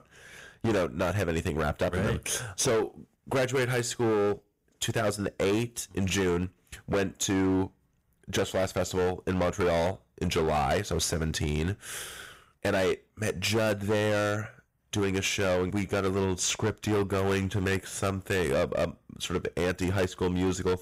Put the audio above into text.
you know not have anything wrapped up right. in them so graduated high school 2008 in june went to just for Last festival in montreal in july so i was 17 and i met judd there doing a show and we got a little script deal going to make something a, a sort of anti-high school musical